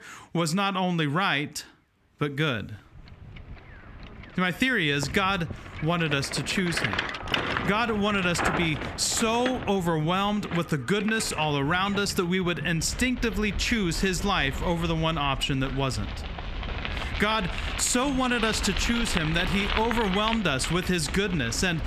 was not only right, but good. My theory is God wanted us to choose Him. God wanted us to be so overwhelmed with the goodness all around us that we would instinctively choose His life over the one option that wasn't. God so wanted us to choose Him that He overwhelmed us with His goodness. And,